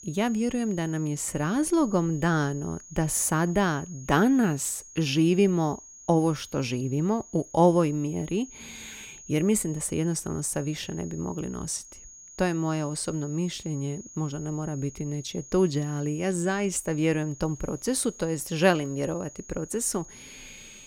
ja vjerujem da nam je s razlogom dano da sada, danas, živimo ovo što živimo u ovoj mjeri, jer mislim da se jednostavno sa više ne bi mogli nositi. To je moje osobno mišljenje, možda ne mora biti nečije tuđe, ali ja zaista vjerujem tom procesu, to jest želim vjerovati procesu